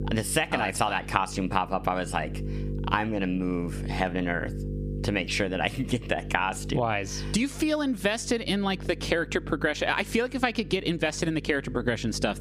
The second I saw that costume pop up, I was like, I'm gonna move heaven and earth to make sure that I can get that costume. Wise. Do you feel invested in like the character progression? I feel like if I could get invested in the character progression stuff,